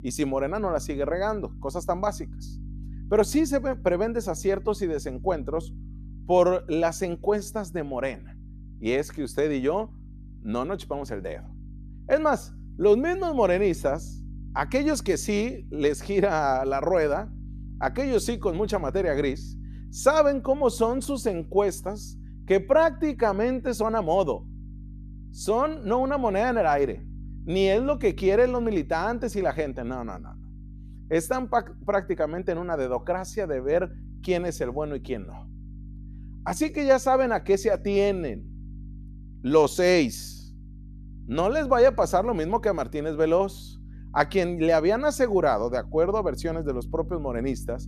y si Morena no la sigue regando, cosas tan básicas. Pero sí se prevén desaciertos y desencuentros por las encuestas de Morena. Y es que usted y yo no nos chipamos el dedo. Es más, los mismos morenistas, aquellos que sí les gira la rueda, aquellos sí con mucha materia gris, saben cómo son sus encuestas que prácticamente son a modo. Son no una moneda en el aire. Ni es lo que quieren los militantes y la gente, no, no, no. Están pa- prácticamente en una dedocracia de ver quién es el bueno y quién no. Así que ya saben a qué se atienen los seis. No les vaya a pasar lo mismo que a Martínez Veloz, a quien le habían asegurado, de acuerdo a versiones de los propios morenistas,